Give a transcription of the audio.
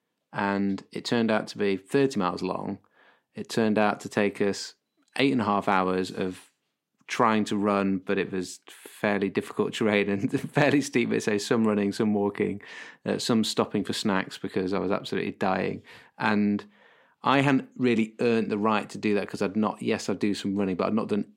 and it turned out to be 30 miles long. It turned out to take us eight and a half hours of trying to run, but it was fairly difficult terrain and fairly steep. they say so some running, some walking, uh, some stopping for snacks because I was absolutely dying. And I hadn't really earned the right to do that because I'd not, yes, I'd do some running, but I'd not done